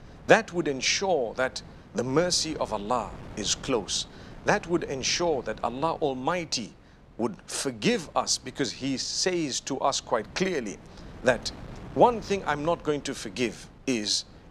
That would ensure that. The mercy of Allah is close. That would ensure that Allah Almighty would forgive us because He says to us quite clearly that one thing I'm not going to forgive is